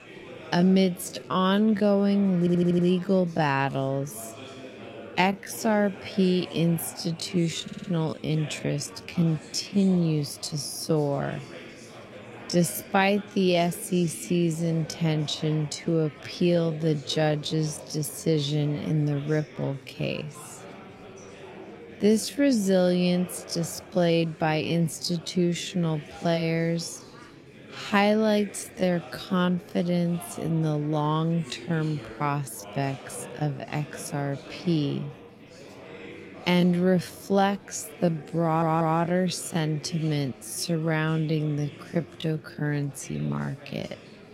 Amidst ongoing legal battles, XRP institutional interest continues to soar. Despite the SEC's intention to appeal the judge's decision in the Ripple case, this resilience displayed by institutional players highlights their confidence in the long term prospects of XRP and reflects the broader sentiment surrounding the cryptocurrency market.